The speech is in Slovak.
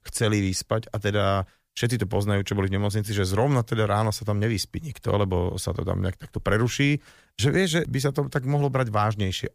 chceli vyspať a teda všetci to poznajú, čo boli v nemocnici, že zrovna teda ráno sa tam nevyspí nikto, lebo sa to tam nejak takto preruší, že vie, že by sa to tak mohlo brať vážnejšie.